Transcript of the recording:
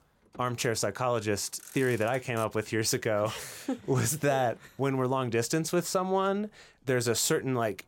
armchair psychologist theory that I came up with years ago was that when we're long distance with someone, there's a certain, like,